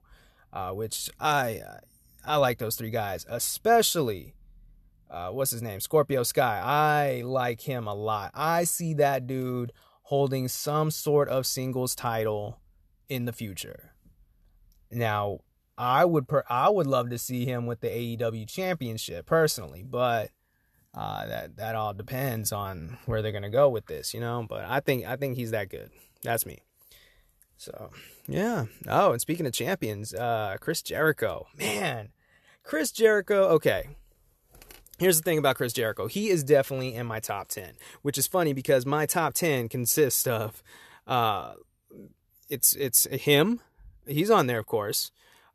Uh, which i i like those three guys especially uh what's his name scorpio sky i like him a lot i see that dude holding some sort of singles title in the future now i would per i would love to see him with the aew championship personally but uh that that all depends on where they're gonna go with this you know but i think i think he's that good that's me so, yeah. Oh, and speaking of champions, uh Chris Jericho. Man, Chris Jericho, okay. Here's the thing about Chris Jericho. He is definitely in my top 10, which is funny because my top 10 consists of uh it's it's him. He's on there, of course.